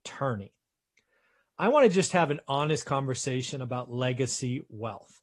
I want to just have an honest conversation about legacy wealth.